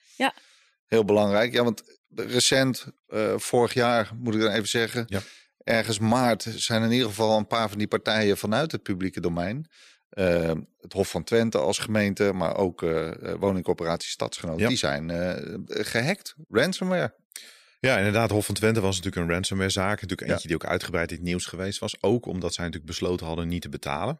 ja, heel belangrijk. Ja, want recent, uh, vorig jaar moet ik er even zeggen, ja. ergens maart zijn in ieder geval een paar van die partijen vanuit het publieke domein. Uh, het Hof van Twente als gemeente, maar ook uh, woningcoöperatie Stadsgenoten, ja. die zijn uh, gehackt. Ransomware. Ja, inderdaad. Het Hof van Twente was natuurlijk een ransomware zaak. Natuurlijk eentje ja. die ook uitgebreid in het nieuws geweest was. Ook omdat zij natuurlijk besloten hadden niet te betalen.